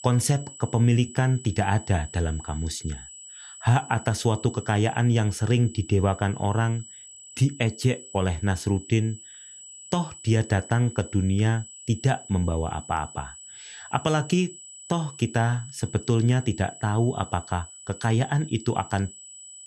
Konsep kepemilikan tidak ada dalam kamusnya. Hak atas suatu kekayaan yang sering didewakan orang diejek oleh Nasruddin, toh dia datang ke dunia tidak membawa apa-apa, apalagi. Toh kita sebetulnya tidak tahu apakah kekayaan itu akan